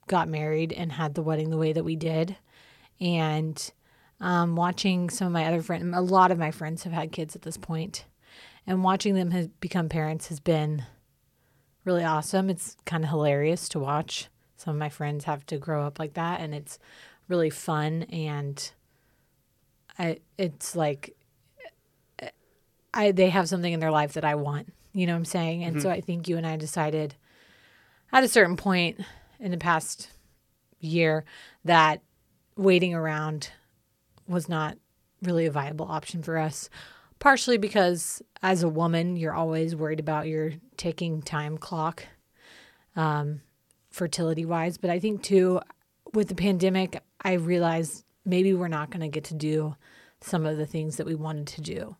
got married and had the wedding the way that we did. And um, watching some of my other friends, a lot of my friends have had kids at this point, and watching them have become parents has been really awesome. It's kind of hilarious to watch some of my friends have to grow up like that. And it's really fun. And I, it's like, I, they have something in their life that I want. You know what I'm saying? And mm-hmm. so I think you and I decided at a certain point in the past year that waiting around was not really a viable option for us. Partially because as a woman, you're always worried about your taking time clock, um, fertility wise. But I think too, with the pandemic, I realized maybe we're not going to get to do some of the things that we wanted to do